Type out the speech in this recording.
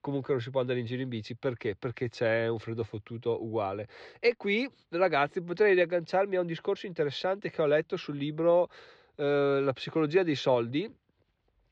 Comunque non si può andare in giro in bici perché? Perché c'è un freddo fottuto uguale. E qui, ragazzi, potrei riagganciarmi a un discorso interessante che ho letto sul libro, eh, La psicologia dei soldi.